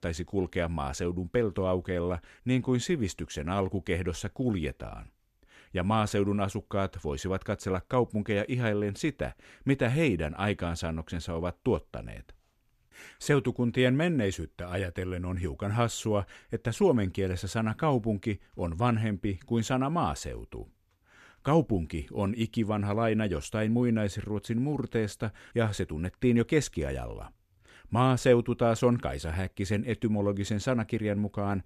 kulkea maaseudun peltoaukella niin kuin sivistyksen alkukehdossa kuljetaan ja maaseudun asukkaat voisivat katsella kaupunkeja ihailleen sitä, mitä heidän aikaansannoksensa ovat tuottaneet. Seutukuntien menneisyyttä ajatellen on hiukan hassua, että suomen kielessä sana kaupunki on vanhempi kuin sana maaseutu. Kaupunki on ikivanha laina jostain muinaisen Ruotsin murteesta ja se tunnettiin jo keskiajalla. Maaseutu taas on Kaisa Häkkisen etymologisen sanakirjan mukaan